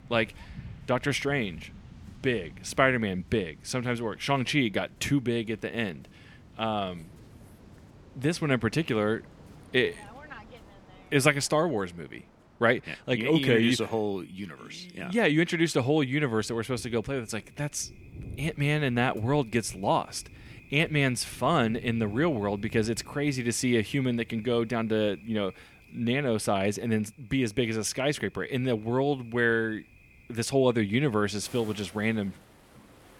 Like Doctor Strange, big Spider Man, big. Sometimes it works. Shang Chi got too big at the end. Um, this one in particular, it. It's like a Star Wars movie, right? Yeah. Like yeah, you okay, introduce you introduced a whole universe. Yeah. Yeah, you introduced a whole universe that we're supposed to go play with. It's like that's Ant Man and that world gets lost. Ant Man's fun in the real world because it's crazy to see a human that can go down to, you know, nano size and then be as big as a skyscraper in the world where this whole other universe is filled with just random